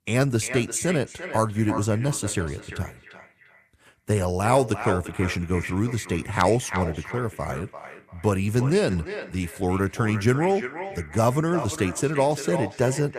and the state Senate argued it was unnecessary at the time. They allowed the clarification to go through, the state house wanted to clarify it, but even then, the Florida Attorney General, the governor, the state Senate all said it doesn't